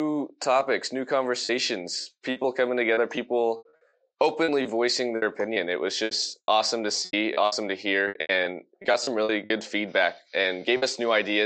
topics, new conversations. People coming together. People. Openly voicing their opinion. It was just awesome to see, awesome to hear, and got some really good feedback and gave us new